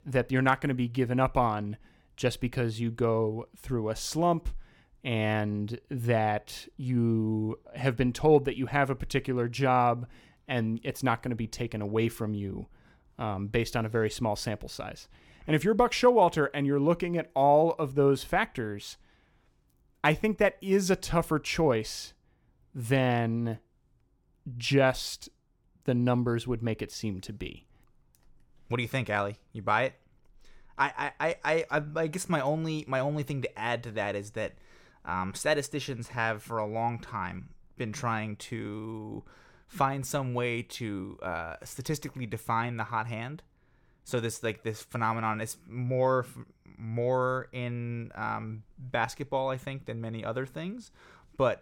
that you're not going to be given up on just because you go through a slump, and that you have been told that you have a particular job and it's not going to be taken away from you um, based on a very small sample size. And if you're Buck Showalter and you're looking at all of those factors, I think that is a tougher choice than just the numbers would make it seem to be. What do you think, Allie? You buy it? I, I, I, I, I, guess my only my only thing to add to that is that um, statisticians have for a long time been trying to find some way to uh, statistically define the hot hand. So this like this phenomenon is more more in um, basketball, I think, than many other things. But